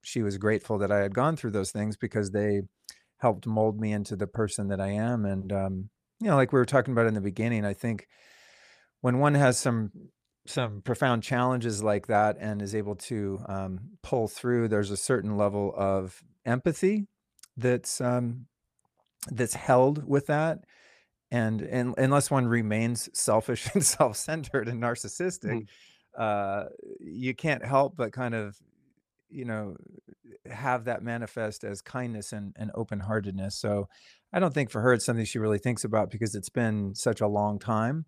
she was grateful that i had gone through those things because they helped mold me into the person that i am and um, you know like we were talking about in the beginning i think when one has some some profound challenges like that and is able to um, pull through there's a certain level of empathy that's um that's held with that and and unless one remains selfish and self-centered and narcissistic mm-hmm. uh you can't help but kind of you know have that manifest as kindness and, and open heartedness so i don't think for her it's something she really thinks about because it's been such a long time